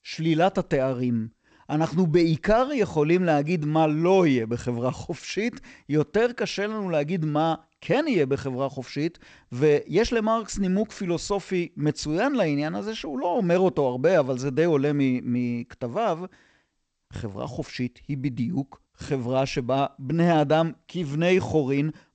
שלילת התארים. אנחנו בעיקר יכולים להגיד מה לא יהיה בחברה חופשית, יותר קשה לנו להגיד מה כן יהיה בחברה חופשית, ויש למרקס נימוק פילוסופי מצוין לעניין הזה שהוא לא אומר אותו הרבה, אבל זה די עולה מ- מכתביו. חברה חופשית היא בדיוק. חברה שבה בני האדם כבני חורין